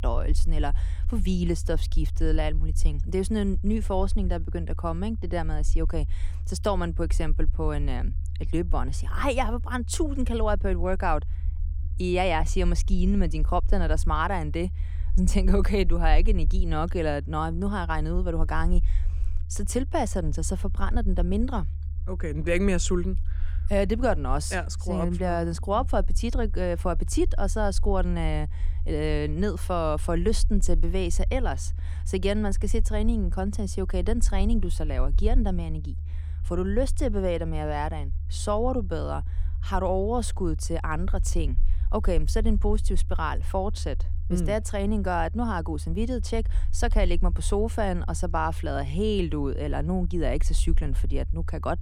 eller for hvilestofskiftet, eller alt muligt ting. Det er jo sådan en ny forskning, der er begyndt at komme, ikke? Det der med at sige, okay, så står man på eksempel på en at løbebåndet siger, ej, jeg har forbrændt 1000 kalorier på et workout. Ja, ja, siger maskinen, med din krop, den er der smartere end det. Så den tænker den, okay, du har ikke energi nok, eller nu har jeg regnet ud, hvad du har gang i. Så tilpasser den sig, så forbrænder den der mindre. Okay, den bliver ikke mere sulten? Æ, det gør den også. Ja, så den skruer op, for... Den op for, appetit, øh, for appetit, og så skruer den øh, ned for, for lysten til at bevæge sig ellers. Så igen, man skal se træningen kontakt, og sige, okay, den træning, du så laver, giver den der mere energi? Får du lyst til at bevæge dig mere i hverdagen? Sover du bedre? Har du overskud til andre ting? Okay, så er det en positiv spiral. Fortsæt. Hvis mm. der er træning gør, at nu har jeg god samvittighed, tjek, så kan jeg ligge mig på sofaen, og så bare flade helt ud, eller nogen gider jeg ikke til cyklen, fordi at nu kan jeg godt